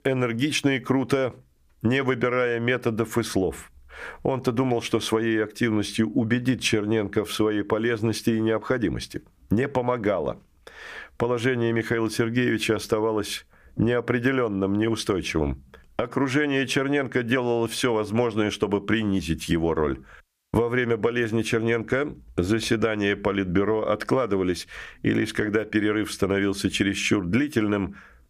энергично и круто, не выбирая методов и слов – он-то думал, что своей активностью убедит Черненко в своей полезности и необходимости. Не помогало. Положение Михаила Сергеевича оставалось неопределенным, неустойчивым. Окружение Черненко делало все возможное, чтобы принизить его роль. Во время болезни Черненко заседания Политбюро откладывались, и лишь когда перерыв становился чересчур длительным,